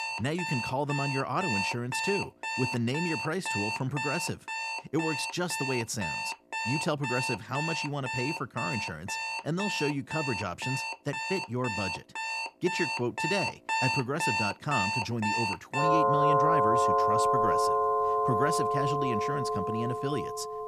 Now you can call them on your auto insurance too with the Name Your Price tool from Progressive. It works just the way it sounds. You tell Progressive how much you want to pay for car insurance, and they'll show you coverage options that fit your budget. Get your quote today at progressive.com to join the over 28 million drivers who trust Progressive, Progressive Casualty Insurance Company and Affiliates,